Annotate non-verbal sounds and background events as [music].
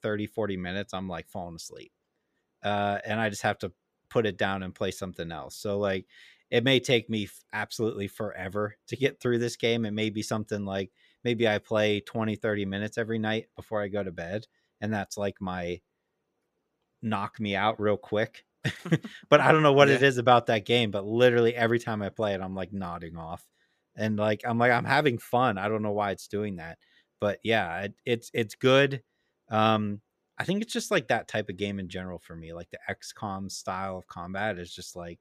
30, 40 minutes, I'm like falling asleep. Uh and I just have to put it down and play something else. So like it may take me f- absolutely forever to get through this game it may be something like maybe i play 20 30 minutes every night before i go to bed and that's like my knock me out real quick [laughs] but i don't know what yeah. it is about that game but literally every time i play it i'm like nodding off and like i'm like i'm having fun i don't know why it's doing that but yeah it, it's it's good um I think it's just like that type of game in general for me. Like the XCOM style of combat is just